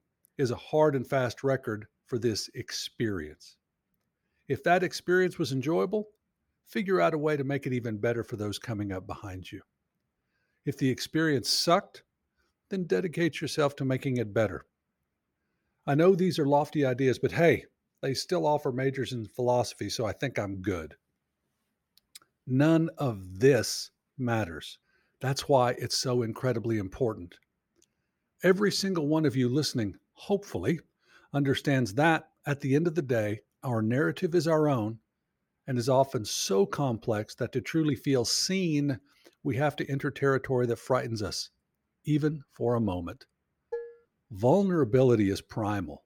is a hard and fast record for this experience. If that experience was enjoyable, figure out a way to make it even better for those coming up behind you. If the experience sucked, then dedicate yourself to making it better. I know these are lofty ideas, but hey, they still offer majors in philosophy, so I think I'm good. None of this matters. That's why it's so incredibly important. Every single one of you listening, hopefully, understands that at the end of the day, our narrative is our own and is often so complex that to truly feel seen we have to enter territory that frightens us even for a moment vulnerability is primal